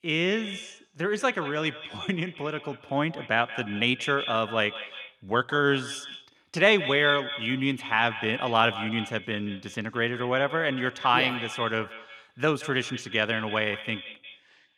is there is like a really poignant political point about the nature of like workers today where unions have been a lot of unions have been disintegrated or whatever, and you're tying yeah. the sort of those traditions together in a way I think